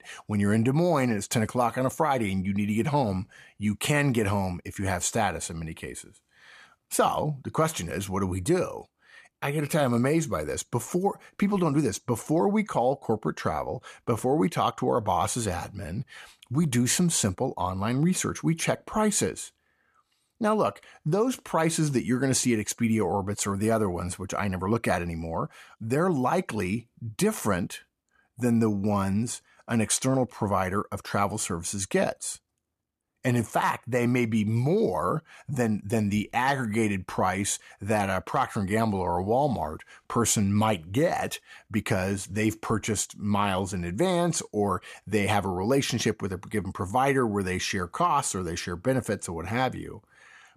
when you're in Des Moines and it's 10 o'clock on a Friday and you need to get home. You can get home if you have status in many cases. So the question is, what do we do? I get to tell you, I'm amazed by this. Before people don't do this, before we call corporate travel, before we talk to our boss's admin, we do some simple online research. We check prices. Now look, those prices that you're going to see at Expedia Orbits or the other ones, which I never look at anymore, they're likely different than the ones an external provider of travel services gets. And in fact, they may be more than, than the aggregated price that a Procter and Gamble or a Walmart person might get because they've purchased miles in advance or they have a relationship with a given provider where they share costs or they share benefits or what have you.